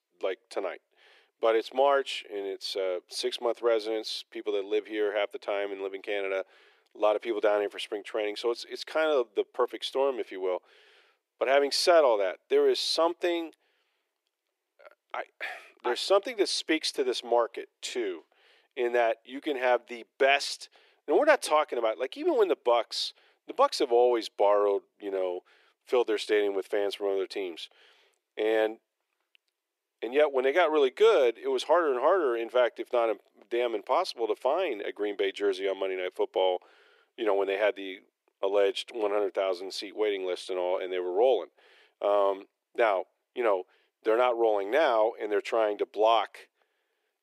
like tonight, but it's March and it's uh, six month residence, people that live here half the time and live in Canada, a lot of people down here for spring training so it's it's kind of the perfect storm if you will, but having said all that there is something, I there's something that speaks to this market too, in that you can have the best and we're not talking about like even when the Bucks. The Bucks have always borrowed, you know, filled their stadium with fans from other teams, and and yet when they got really good, it was harder and harder. In fact, if not a damn impossible to find a Green Bay jersey on Monday Night Football, you know, when they had the alleged one hundred thousand seat waiting list and all, and they were rolling. Um, now, you know, they're not rolling now, and they're trying to block,